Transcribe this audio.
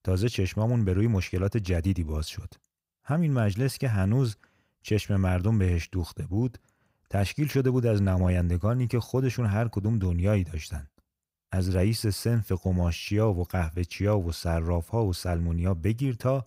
تازه چشمامون به روی مشکلات جدیدی باز شد. همین مجلس که هنوز چشم مردم بهش دوخته بود تشکیل شده بود از نمایندگانی که خودشون هر کدوم دنیایی داشتند. از رئیس سنف قماشچیا و ها و سررافها و, سرراف و سلمونیا بگیر تا